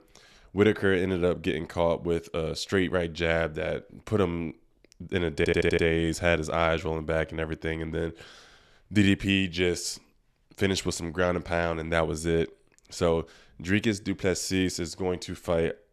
Whitaker ended up getting caught with a straight right jab that put him in a daze, had his eyes rolling back and everything, and then DDP just finished with some ground and pound and that was it. So du Duplessis is going to fight